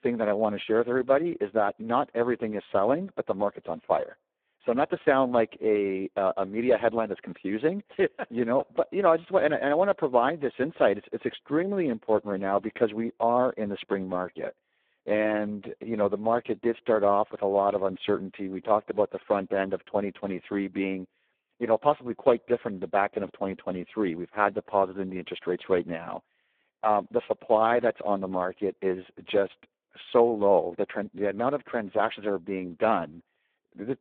thing that I want to share with everybody is that not everything is selling, but the market's on fire. So, not to sound like a, uh, a media headline that's confusing, you know, but, you know, I just want, and I, and I want to provide this insight. It's, it's extremely important right now because we are in the spring market. And, you know, the market did start off with a lot of uncertainty. We talked about the front end of 2023 being, you know, possibly quite different than the back end of 2023. We've had the pauses in the interest rates right now. Um, the supply that's on the market is just so low. The, trend, the amount of transactions that are being done